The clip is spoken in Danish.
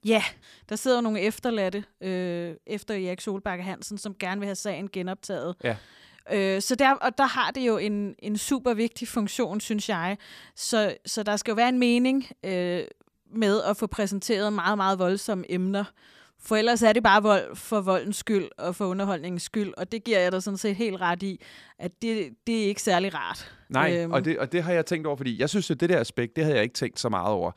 Ja, der sidder nogle efterladte øh, efter Erik Solbakke Hansen, som gerne vil have sagen genoptaget. Ja. Øh, så der, og der har det jo en, en super vigtig funktion, synes jeg. Så, så der skal jo være en mening øh, med at få præsenteret meget, meget voldsomme emner. For ellers er det bare vold, for voldens skyld og for underholdningens skyld, og det giver jeg dig sådan set helt ret i at det, det er ikke særlig rart. Nej, øhm. og, det, og det har jeg tænkt over, fordi jeg synes, at det der aspekt, det havde jeg ikke tænkt så meget over.